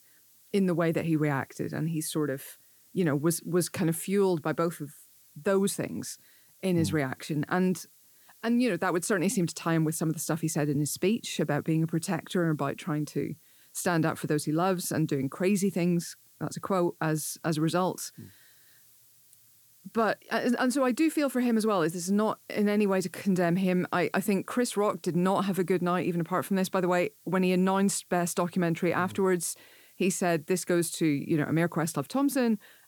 in the way that he reacted, and he sort of you know was was kind of fueled by both of those things in his reaction and. And, you know, that would certainly seem to tie in with some of the stuff he said in his speech about being a protector and about trying to stand up for those he loves and doing crazy things. That's a quote as, as a result. Mm. But, and, and so I do feel for him as well. Is This not in any way to condemn him. I, I think Chris Rock did not have a good night, even apart from this, by the way. When he announced Best Documentary afterwards, mm-hmm. he said, This goes to, you know, Amir Questlove Thompson